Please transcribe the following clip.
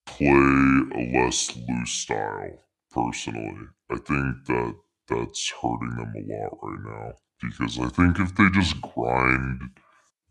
play a less loose style. Personally, I think that that's hurting them a lot right now because I think if they just grind